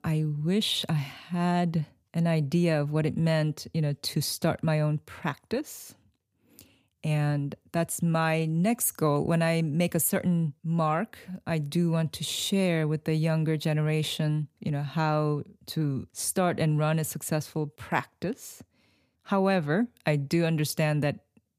i wish i had an idea of what it meant you know to start my own practice and that's my next goal when i make a certain mark i do want to share with the younger generation you know how to start and run a successful practice however i do understand that